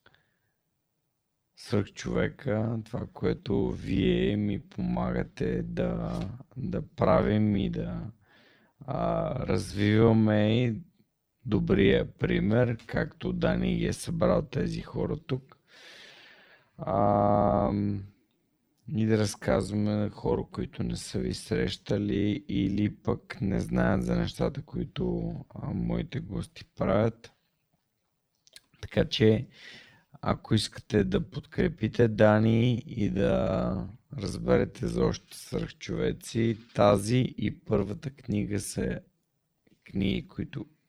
Свръхчовека, това, което вие ми помагате да, да правим и да а, развиваме и добрия пример, както Дани ги е събрал тези хора тук. А, и да разказваме на хора, които не са ви срещали или пък не знаят за нещата, които а, моите гости правят. Така че, ако искате да подкрепите Дани и да разберете за още свръхчовеци, тази и първата книга са книги, които